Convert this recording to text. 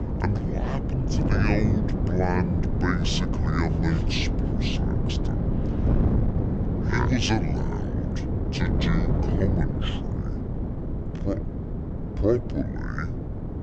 And what happened to the old, bland, basically unnoticeable Saxton? He uh, was allowed to do commentary pro- properly